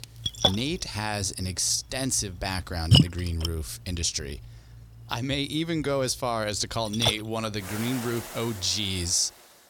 Nate has an extensive background in the green roof industry. I may even go as far as to call Nate one of the green roof OGs,